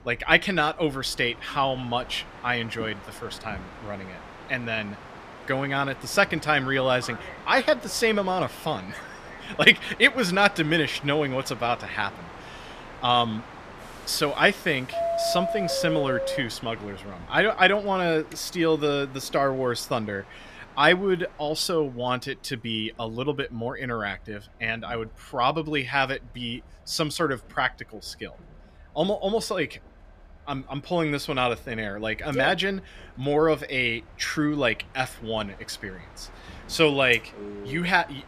like i cannot overstate how much i enjoyed the first time running it and then going on it the second time realizing i had the same amount of fun like it was not diminished knowing what's about to happen um so I think something similar to Smuggler's Run. I don't I don't wanna steal the the Star Wars Thunder. I would also want it to be a little bit more interactive, and I would probably have it be some sort of practical skill. Almost, almost like I'm I'm pulling this one out of thin air. Like imagine yeah. more of a true like F1 experience. So like Ooh. you have